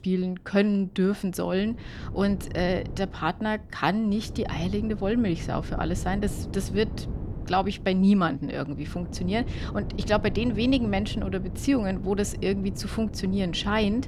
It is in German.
können, dürfen, sollen und äh, der Partner kann nicht die eierlegende Wollmilchsau für alles sein. Das, das wird, glaube ich, bei niemandem irgendwie funktionieren und ich glaube, bei den wenigen Menschen oder Beziehungen, wo das irgendwie zu funktionieren scheint,